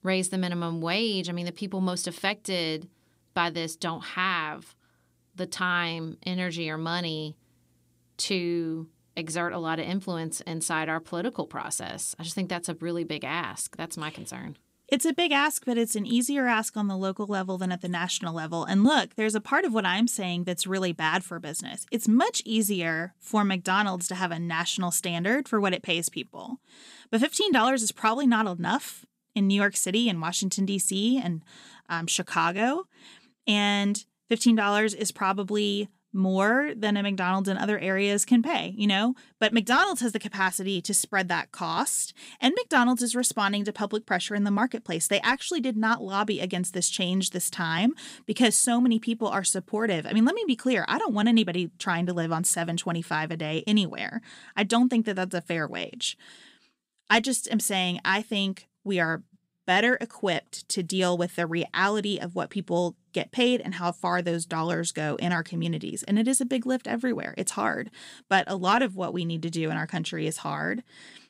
raise the minimum wage, I mean, the people most affected by this don't have the time, energy, or money to exert a lot of influence inside our political process. I just think that's a really big ask. That's my concern. It's a big ask, but it's an easier ask on the local level than at the national level. And look, there's a part of what I'm saying that's really bad for business. It's much easier for McDonald's to have a national standard for what it pays people. But $15 is probably not enough in New York City and Washington, D.C. and um, Chicago. And $15 is probably more than a mcdonald's in other areas can pay you know but mcdonald's has the capacity to spread that cost and mcdonald's is responding to public pressure in the marketplace they actually did not lobby against this change this time because so many people are supportive i mean let me be clear i don't want anybody trying to live on 725 a day anywhere i don't think that that's a fair wage i just am saying i think we are Better equipped to deal with the reality of what people get paid and how far those dollars go in our communities, and it is a big lift everywhere. It's hard, but a lot of what we need to do in our country is hard,